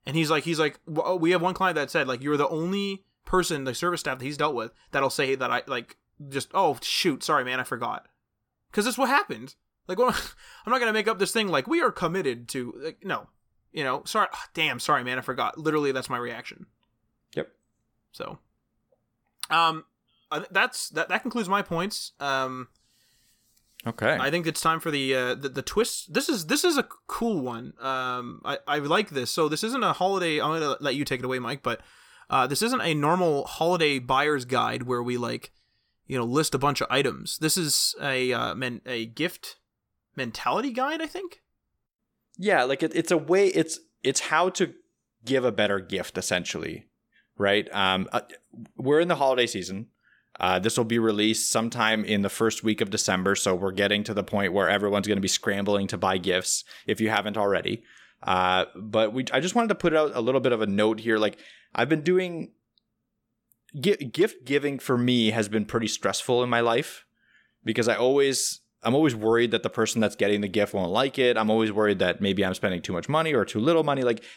and he's like, he's like, oh, we have one client that said like you're the only." person the service staff that he's dealt with that'll say that I like just oh shoot sorry man I forgot because that's what happened like well, I'm not gonna make up this thing like we are committed to like no you know sorry oh, damn sorry man I forgot literally that's my reaction yep so um that's that that concludes my points um okay I think it's time for the uh, the, the twist this is this is a cool one um I, I like this so this isn't a holiday I'm gonna let you take it away Mike but uh, this isn't a normal holiday buyers guide where we like, you know, list a bunch of items. This is a uh, men- a gift mentality guide, I think. Yeah, like it's it's a way it's it's how to give a better gift, essentially, right? Um, uh, we're in the holiday season. Uh, this will be released sometime in the first week of December, so we're getting to the point where everyone's going to be scrambling to buy gifts. If you haven't already uh but we I just wanted to put out a little bit of a note here. like I've been doing gi- gift giving for me has been pretty stressful in my life because I always I'm always worried that the person that's getting the gift won't like it. I'm always worried that maybe I'm spending too much money or too little money. like